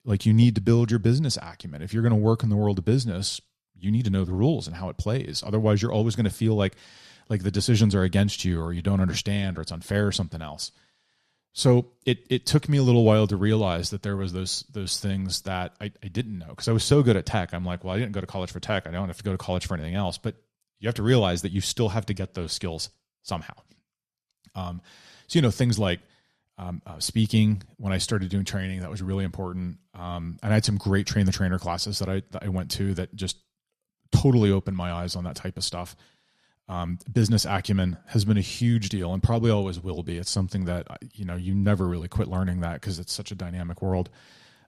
like you need to build your business acumen if you're going to work in the world of business you need to know the rules and how it plays otherwise you're always going to feel like like the decisions are against you or you don't understand or it's unfair or something else so it it took me a little while to realize that there was those those things that i, I didn't know because i was so good at tech i'm like well i didn't go to college for tech i don't have to go to college for anything else but you have to realize that you still have to get those skills somehow um so you know things like um, uh, speaking when i started doing training that was really important um, and i had some great train the trainer classes that I, that I went to that just totally opened my eyes on that type of stuff um, business acumen has been a huge deal and probably always will be it's something that you know you never really quit learning that because it's such a dynamic world